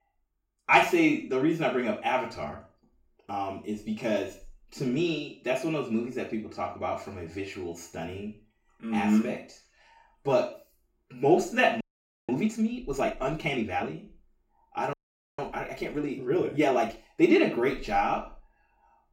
I say the reason I bring up Avatar um is because to me that's one of those movies that people talk about from a visual stunning mm-hmm. aspect. But most of that movie to me was like Uncanny Valley. I don't I I can't really Really Yeah, like they did a great job,